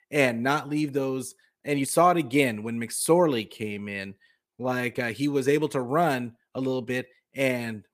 and not leave those. And you saw it again when McSorley came in, like uh, he was able to run a little bit and